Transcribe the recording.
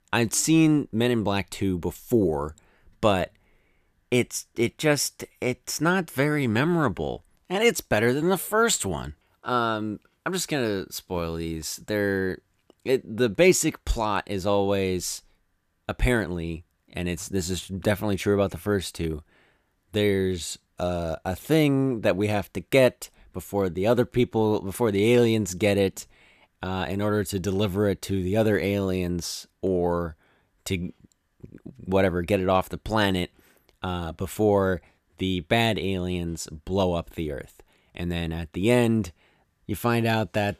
uh, i'd seen men in black 2 before but it's it just it's not very memorable and it's better than the first one um, I'm just gonna spoil these. They're it, the basic plot is always, apparently, and it's this is definitely true about the first two, there's a, a thing that we have to get before the other people, before the aliens get it uh, in order to deliver it to the other aliens or to whatever get it off the planet uh, before the bad aliens blow up the earth. And then at the end, you find out that